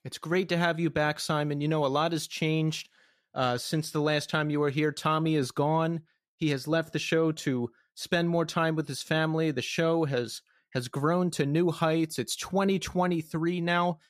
It's great to have you back, Simon. You know, a lot has changed uh, since the last time you were here. Tommy is gone he has left the show to spend more time with his family the show has, has grown to new heights it's 2023 now